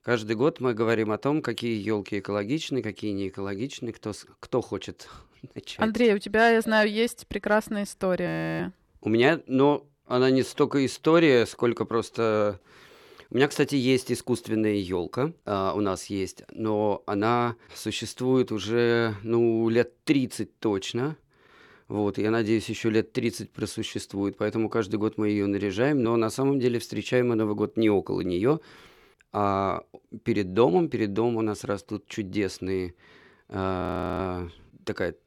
Каждый год мы говорим о том, какие елки экологичны, какие не экологичны, кто, кто хочет начать. Андрей, у тебя, я знаю, есть прекрасная история. У меня, но она не столько история, сколько просто у меня, кстати, есть искусственная елка, а, у нас есть, но она существует уже ну лет 30 точно, вот я надеюсь еще лет 30 просуществует, поэтому каждый год мы ее наряжаем, но на самом деле встречаем и Новый год не около нее, а перед домом, перед домом у нас растут чудесные а, такая